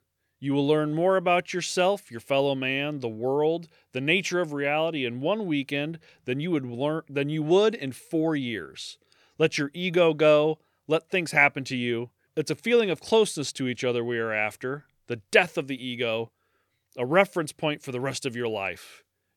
you will learn more about yourself your fellow man the world the nature of reality in one weekend than you would learn, than you would in 4 years let your ego go let things happen to you it's a feeling of closeness to each other we are after the death of the ego a reference point for the rest of your life.